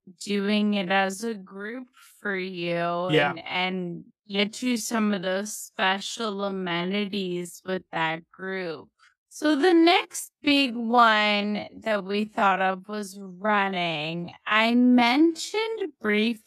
doing it as a group for you yeah. and, and get you some of those special amenities with that group. So the next big one that we thought of was running. I mentioned